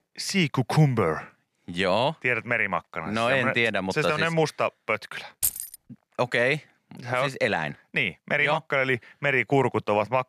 sea cucumber. Joo. Tiedät merimakkaran? No se en semmoinen, tiedä, semmoinen, mutta Se on ne musta pötkylä. Okei. Okay. Siis on, eläin. Niin. Merimakkara Joo. eli merikurkut ovat